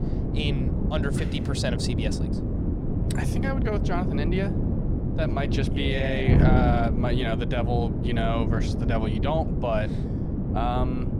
in under 50% of cbs leagues i think i would go with jonathan india that might just be yeah. a, uh, you know, the devil, you know, versus the devil you don't. But, um,